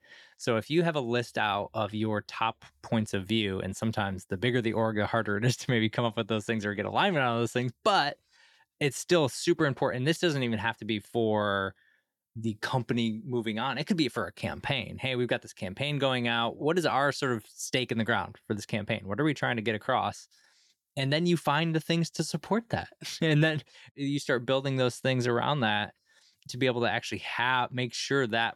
So if you have a list out of your top points of view, and sometimes the bigger the org, the harder it is to maybe come up with those things or get alignment on those things, but it's still super important. This doesn't even have to be for the company moving on. It could be for a campaign. Hey, we've got this campaign going out. What is our sort of stake in the ground for this campaign? What are we trying to get across? And then you find the things to support that. And then you start building those things around that to be able to actually have make sure that